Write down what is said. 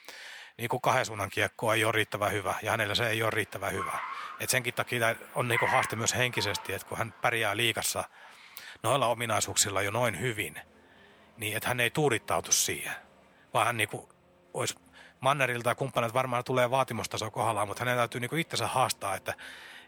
niinku kahden suunnan kiekkoa, ei ole riittävän hyvä. Ja hänellä se ei ole riittävän hyvä. Et senkin takia on niinku haaste myös henkisesti, että kun hän pärjää liikassa noilla ominaisuuksilla jo noin hyvin, niin että hän ei tuurittautu siihen. Vaan hän niinku olisi... Mannerilta ja kumppanilta varmaan tulee vaatimustaso kohdallaan, mutta hänen täytyy niinku itsensä haastaa, että